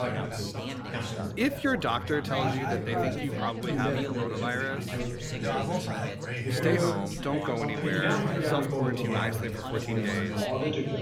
If your doctor tells you that they think you probably have coronavirus, stay home, don't go anywhere, self-quarantine and isolate for 14 days.